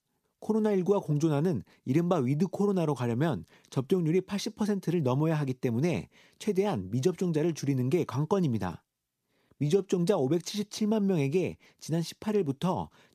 코로나19와 공존하는 이른바 위드 코로나로 가려면 접종률이 80%를 넘어야 하기 때문에 최대한 미접종자를 줄이는 게 관건입니다. 미접종자 577만 명에게 지난 18일부터